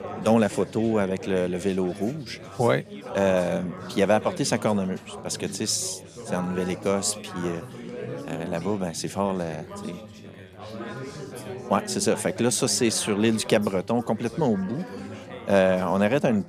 dont la photo avec le, le vélo rouge. Oui. Euh, puis il avait apporté sa cornemuse. Parce que, tu sais, c'est en Nouvelle-Écosse, puis euh, là-bas, ben, c'est fort la. Là... Oui, c'est ça. Fait que là, ça, c'est sur l'île du Cap-Breton, complètement au bout. Euh, on arrête à une